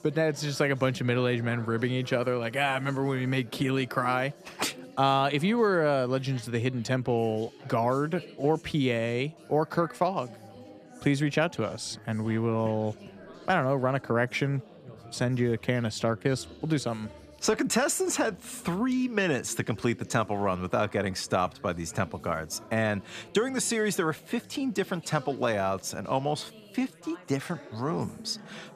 but that's just like a bunch of middle-aged men ribbing each other like ah, i remember when we made keeley cry uh, if you were a legends of the hidden temple guard or pa or kirk fogg please reach out to us and we will i don't know run a correction send you a can of star-kiss we'll do something so contestants had three minutes to complete the temple run without getting stopped by these temple guards and during the series there were 15 different temple layouts and almost 50 different rooms